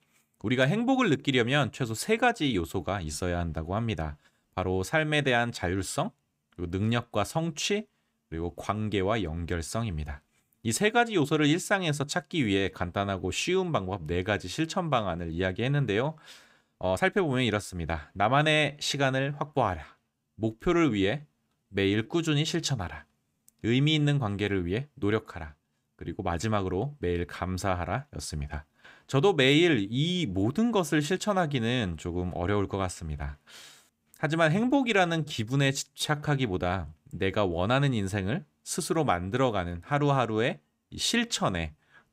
우리가 행복을 느끼려면 최소 세 가지 요소가 있어야 한다고 합니다. 바로 삶에 대한 자율성, 그리고 능력과 성취, 그리고 관계와 연결성입니다. 이세 가지 요소를 일상에서 찾기 위해 간단하고 쉬운 방법, 네 가지 실천방안을 이야기했는데요. 어, 살펴보면 이렇습니다. 나만의 시간을 확보하라. 목표를 위해 매일 꾸준히 실천하라. 의미 있는 관계를 위해 노력하라. 그리고 마지막으로 매일 감사하라 였습니다. 저도 매일 이 모든 것을 실천하기는 조금 어려울 것 같습니다. 하지만 행복이라는 기분에 집착하기보다 내가 원하는 인생을 스스로 만들어가는 하루하루의 실천에